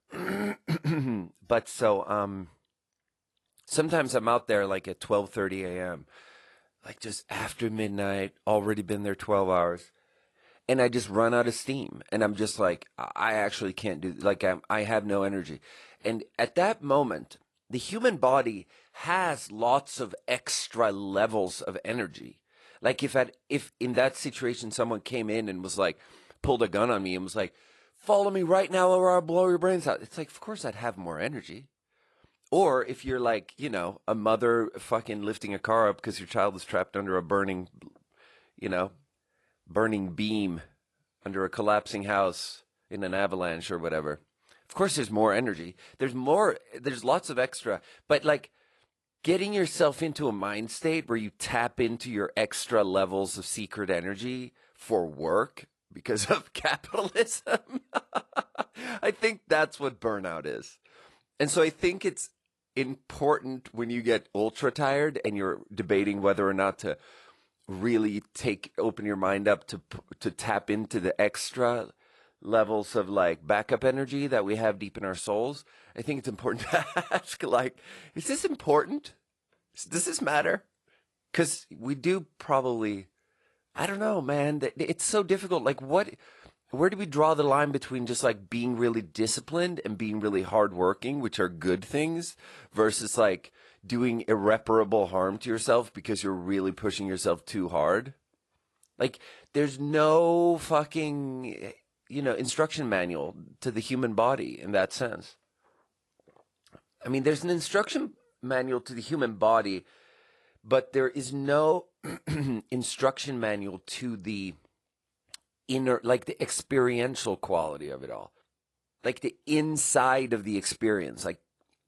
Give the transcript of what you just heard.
but so, um, Sometimes I'm out there like at 12:30 a.m. like just after midnight, already been there 12 hours, and I just run out of steam and I'm just like I actually can't do like I'm, I have no energy. And at that moment, the human body has lots of extra levels of energy. Like if I'd, if in that situation someone came in and was like pulled a gun on me and was like follow me right now or I'll blow your brains out. It's like of course I'd have more energy. Or if you're like, you know, a mother fucking lifting a car up because your child is trapped under a burning, you know, burning beam under a collapsing house in an avalanche or whatever. Of course, there's more energy. There's more, there's lots of extra. But like getting yourself into a mind state where you tap into your extra levels of secret energy for work because of capitalism, I think that's what burnout is. And so I think it's, Important when you get ultra tired and you're debating whether or not to really take open your mind up to to tap into the extra levels of like backup energy that we have deep in our souls. I think it's important to ask like, is this important? Does this matter? Because we do probably. I don't know, man. It's so difficult. Like what. Where do we draw the line between just like being really disciplined and being really hardworking, which are good things, versus like doing irreparable harm to yourself because you're really pushing yourself too hard? Like, there's no fucking, you know, instruction manual to the human body in that sense. I mean, there's an instruction manual to the human body, but there is no instruction manual to the Inner, like the experiential quality of it all, like the inside of the experience, like